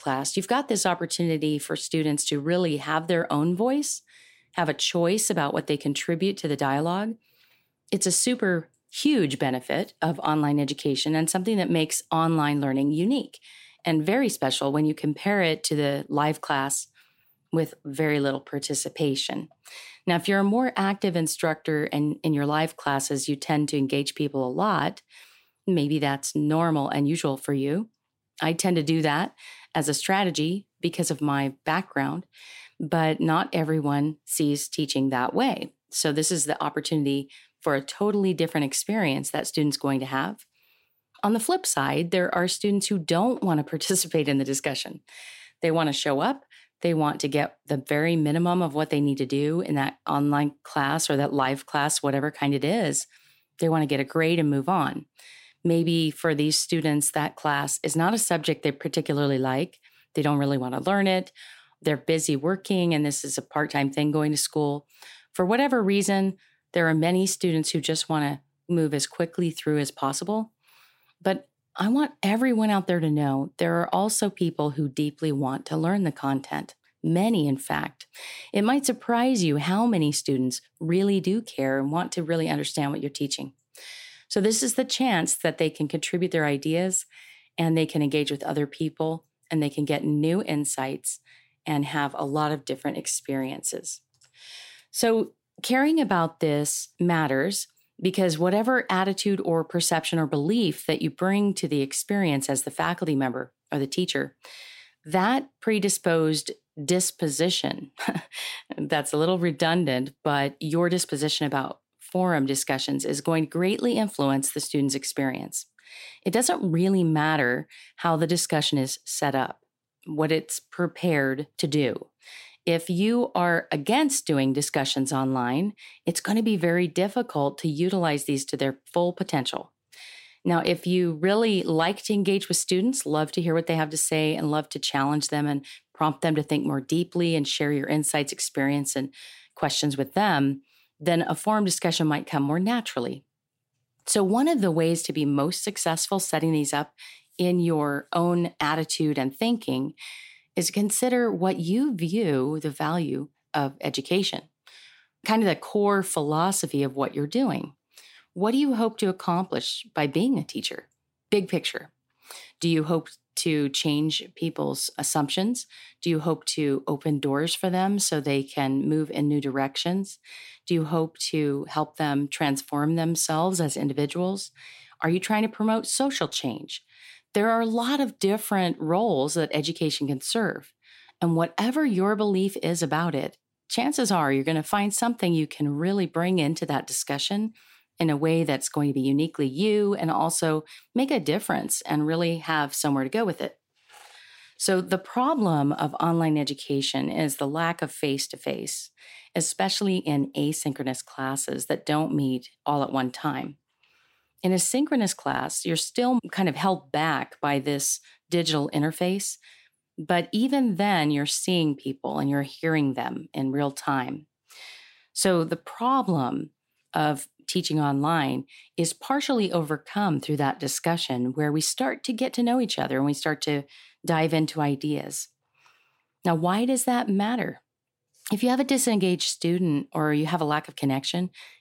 you've got this opportunity for students to really have their own voice, have a choice about what they contribute to the dialogue. It's a super huge benefit of online education and something that makes online learning unique and very special when you compare it to the live class with very little participation. Now if you're a more active instructor and in your live classes you tend to engage people a lot, maybe that's normal and usual for you. I tend to do that as a strategy because of my background, but not everyone sees teaching that way. So this is the opportunity for a totally different experience that students going to have. On the flip side, there are students who don't want to participate in the discussion. They want to show up they want to get the very minimum of what they need to do in that online class or that live class whatever kind it is they want to get a grade and move on maybe for these students that class is not a subject they particularly like they don't really want to learn it they're busy working and this is a part-time thing going to school for whatever reason there are many students who just want to move as quickly through as possible but I want everyone out there to know there are also people who deeply want to learn the content. Many, in fact, it might surprise you how many students really do care and want to really understand what you're teaching. So this is the chance that they can contribute their ideas and they can engage with other people and they can get new insights and have a lot of different experiences. So caring about this matters. Because whatever attitude or perception or belief that you bring to the experience as the faculty member or the teacher, that predisposed disposition, that's a little redundant, but your disposition about forum discussions is going to greatly influence the student's experience. It doesn't really matter how the discussion is set up, what it's prepared to do. If you are against doing discussions online, it's going to be very difficult to utilize these to their full potential. Now, if you really like to engage with students, love to hear what they have to say, and love to challenge them and prompt them to think more deeply and share your insights, experience, and questions with them, then a forum discussion might come more naturally. So, one of the ways to be most successful setting these up in your own attitude and thinking. Is consider what you view the value of education, kind of the core philosophy of what you're doing. What do you hope to accomplish by being a teacher? Big picture. Do you hope to change people's assumptions? Do you hope to open doors for them so they can move in new directions? Do you hope to help them transform themselves as individuals? Are you trying to promote social change? There are a lot of different roles that education can serve. And whatever your belief is about it, chances are you're going to find something you can really bring into that discussion in a way that's going to be uniquely you and also make a difference and really have somewhere to go with it. So, the problem of online education is the lack of face to face, especially in asynchronous classes that don't meet all at one time. In a synchronous class, you're still kind of held back by this digital interface, but even then, you're seeing people and you're hearing them in real time. So, the problem of teaching online is partially overcome through that discussion where we start to get to know each other and we start to dive into ideas. Now, why does that matter? If you have a disengaged student or you have a lack of connection,